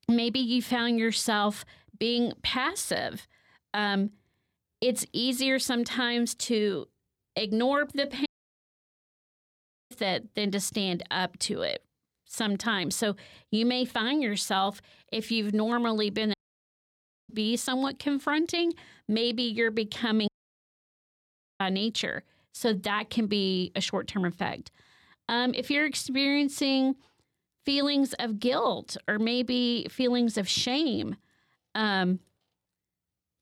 maybe you found yourself being passive. Um, it's easier sometimes to ignore the pain, with it, than to stand up to it. Sometimes. So you may find yourself, if you've normally been that would be somewhat confronting, maybe you're becoming by nature. So that can be a short term effect. Um, if you're experiencing feelings of guilt or maybe feelings of shame, um,